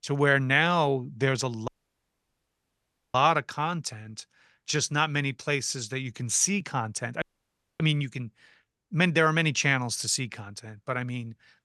to where now there's a lot of content, just not many places that you can see content. I mean, you can. I mean, there are many channels to see content, but I mean,